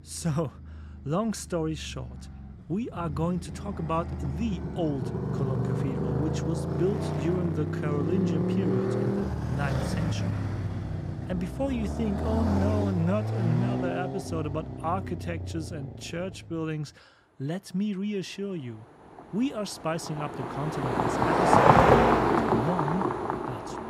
So, long story short, we are going to talk about the old. Cologne Cathedral, which was built during the Carolingian period in the 9th century. And before you think, oh no, not another episode about architectures and church buildings, let me reassure you, we are spicing up the content of this episode with not one, but